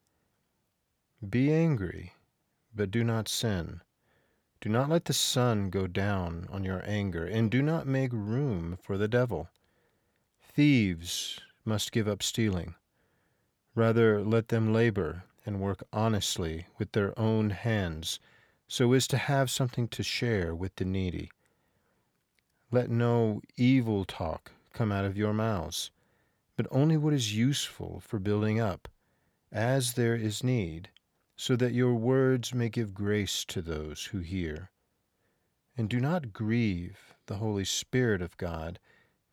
be angry but do not sin do not let the sun go down on your anger and do not make room for the devil thieves must give up stealing rather let them labor and work honestly with their own hands so as to have something to share with the needy let no evil talk come out of your mouths but only what is useful for building up as there is need so that your words may give grace to those who hear and do not grieve the holy spirit of god